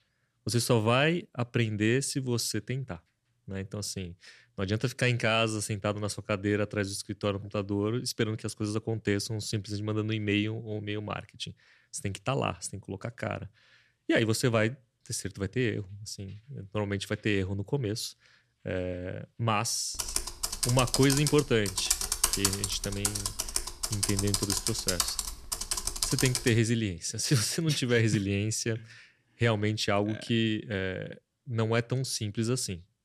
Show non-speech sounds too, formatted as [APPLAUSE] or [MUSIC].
Você só vai aprender se você tentar. Né? Então assim, não adianta ficar em casa sentado na sua cadeira atrás do escritório no computador esperando que as coisas aconteçam simplesmente mandando um e-mail ou meio email marketing. Você tem que estar tá lá, você tem que colocar cara. E aí você vai ter certo, vai ter erro. Assim, normalmente vai ter erro no começo, é, mas uma coisa importante que a gente também entendeu em todos os processos você tem que ter resiliência. Se você não tiver resiliência, [LAUGHS] realmente é algo é. que é, não é tão simples assim.